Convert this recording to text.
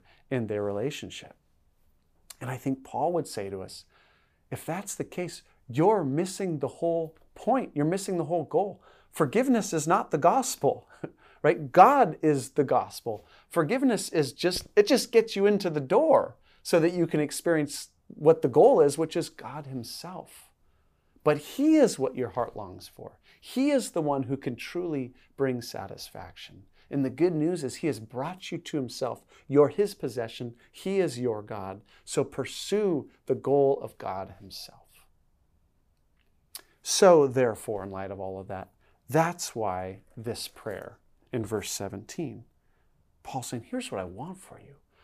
in their relationship. And I think Paul would say to us if that's the case, you're missing the whole point. You're missing the whole goal. Forgiveness is not the gospel, right? God is the gospel. Forgiveness is just, it just gets you into the door so that you can experience what the goal is, which is God Himself. But He is what your heart longs for, He is the one who can truly bring satisfaction. And the good news is, he has brought you to himself. You're his possession. He is your God. So pursue the goal of God Himself. So, therefore, in light of all of that, that's why this prayer in verse 17, Paul saying, "Here's what I want for you.